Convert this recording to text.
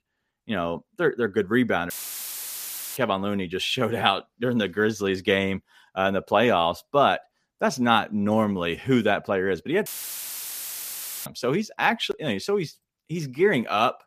you know, they're, they're good rebounders. Kevon Looney just showed out during the Grizzlies game uh, in the playoffs, but that's not normally who that player is. But he had them. So he's actually, you know, so he's, he's gearing up